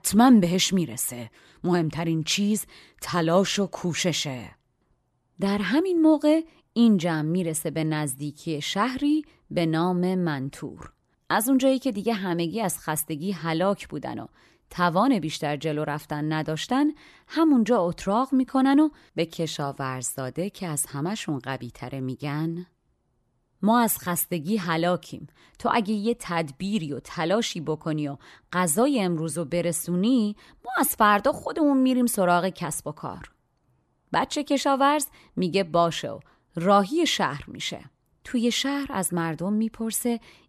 بهش میرسه مهمترین چیز تلاش و کوششه در همین موقع این جمع میرسه به نزدیکی شهری به نام منتور از اونجایی که دیگه همگی از خستگی حلاک بودن و توان بیشتر جلو رفتن نداشتن همونجا اتراق میکنن و به کشاورزاده که از همشون قبیتره میگن ما از خستگی حلاکیم تو اگه یه تدبیری و تلاشی بکنی و غذای امروز رو برسونی ما از فردا خودمون میریم سراغ کسب و کار بچه کشاورز میگه باشه و راهی شهر میشه توی شهر از مردم میپرسه